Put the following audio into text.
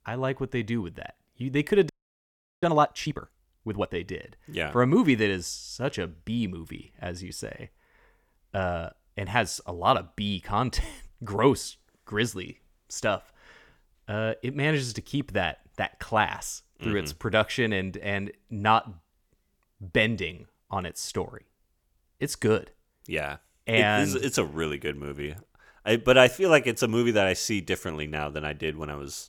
I like what they do with that. You, they could have done a lot cheaper with what they did. Yeah. For a movie that is such a B movie, as you say, uh, and has a lot of B content, gross, grisly stuff, uh, it manages to keep that that class through mm-hmm. its production and and not bending on its story. It's good. Yeah. And it is, it's a really good movie, I, but I feel like it's a movie that I see differently now than I did when I was